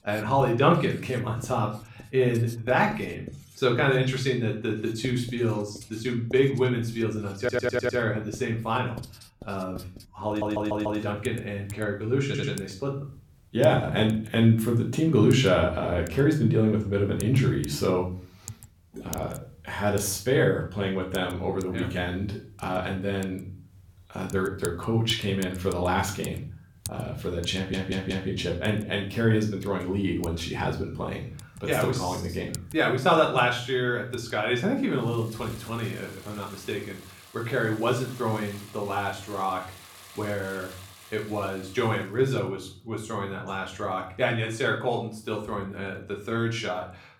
And Holly Duncan came on top in that game. So kind of interesting that the, the two spiels, the two big women's spiels in Ontario had the same final of Holly Duncan and Carrie Galusha, and they split them. Yeah, and and for the team Galusha, uh, Carrie's been dealing with a bit of an injury, so uh, had a spare playing with them over the yeah. weekend. Uh, and then uh, their, their coach came in for the last game. Uh, for that championship, and and Carrie has been throwing lead when she has been playing, but yeah, still we, calling the game. Yeah, we saw that last year at the Scotties. I think even a little in 2020, if I'm not mistaken, where Carrie wasn't throwing the last rock, where it was Joanne Rizzo was was throwing that last rock. Yeah, and yet Sarah Colton still throwing the, the third shot